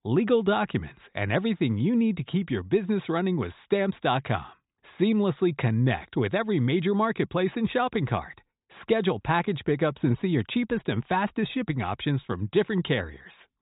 legal documents, and everything you need to keep your business running with Stamps.com seamlessly connect with every major marketplace and shopping cart. Schedule package pickups and see your cheapest and fastest shipping options from different carriers